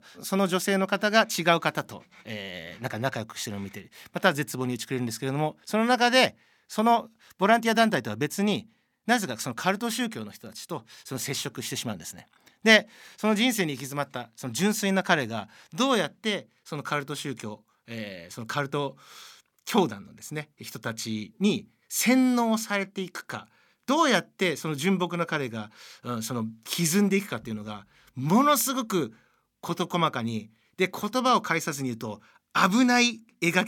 その女性の方が違う方とえー、なんか仲良くしてるのを見てまた絶望に打ちくれるんですけれども、その中でそのボランティア団体とは別に、なぜかそのカルト宗教の人たちとその接触してしまうんですね。でその人生に行き詰まったその純粋な彼がどうやってそのカルト宗教、えー、そのカルト教団のですね人たちに洗脳されていくかどうやってその純朴な彼が、うん、その刻んでいくかっていうのがものすごく事細かにで言葉を介さずに言うと危ない描